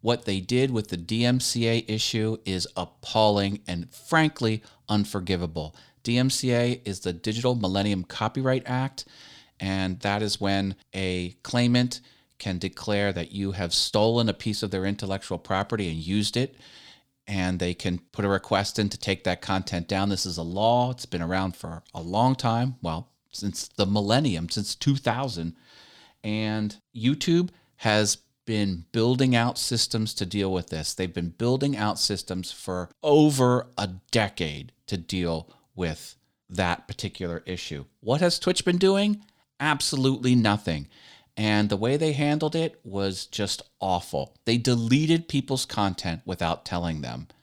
what they did with the DMCA issue is appalling and frankly unforgivable. DMCA is the Digital Millennium Copyright Act and that is when a claimant can declare that you have stolen a piece of their intellectual property and used it, and they can put a request in to take that content down. This is a law, it's been around for a long time well, since the millennium, since 2000. And YouTube has been building out systems to deal with this. They've been building out systems for over a decade to deal with that particular issue. What has Twitch been doing? Absolutely nothing. And the way they handled it was just awful. They deleted people's content without telling them.